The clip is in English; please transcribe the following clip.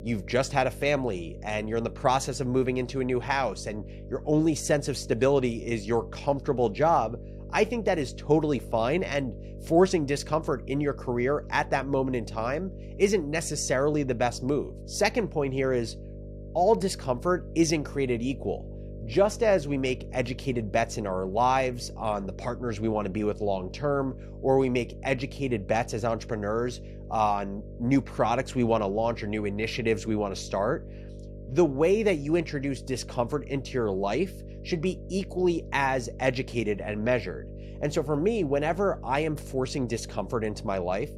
You've just had a family and you're in the process of moving into a new house, and your only sense of stability is your comfortable job. I think that is totally fine. And forcing discomfort in your career at that moment in time isn't necessarily the best move. Second point here is all discomfort isn't created equal. Just as we make educated bets in our lives on the partners we want to be with long term, or we make educated bets as entrepreneurs on new products we want to launch or new initiatives we want to start, the way that you introduce discomfort into your life should be equally as educated and measured. And so for me, whenever I am forcing discomfort into my life,